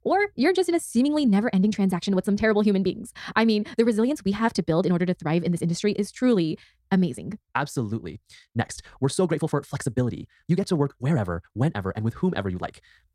Or you're just in a seemingly never ending transaction with some terrible human beings. I mean, the resilience we have to build in order to thrive in this industry is truly amazing. Absolutely. Next, we're so grateful for flexibility. You get to work wherever, whenever, and with whomever you like.